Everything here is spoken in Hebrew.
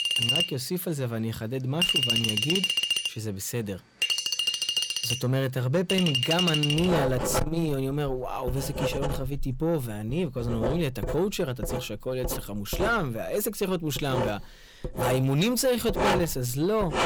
אני רק אוסיף על זה ואני אחדד משהו ואני אגיד שזה בסדר. זאת אומרת, הרבה פעמים גם אני על עצמי, אני אומר, וואו, ואיזה כישלון חוויתי פה, ואני, וכל הזמן אומרים לי, את הקואוצ'ר, אתה צריך שהכל יהיה אצלך מושלם, והעסק צריך להיות מושלם, וה... והאימונים צריך להיות פלס, אז לא.